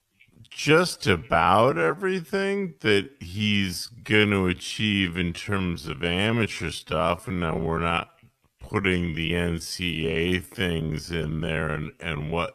just about everything that he's going to achieve in terms of amateur stuff and now we're not putting the nca things in there and, and what